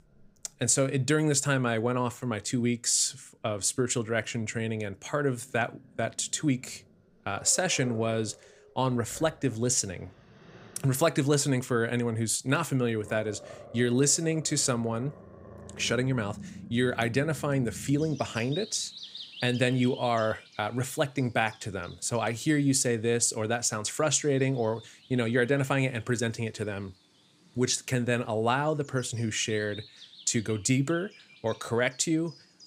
and so it, during this time, I went off for my two weeks of spiritual direction training and part of that, that two-week uh, session was on reflective listening. And reflective listening, for anyone who's not familiar with that, is you're listening to someone. Shutting your mouth, you're identifying the feeling behind it, and then you are uh, reflecting back to them. So I hear you say this, or that sounds frustrating, or you know you're identifying it and presenting it to them, which can then allow the person who shared to go deeper or correct you.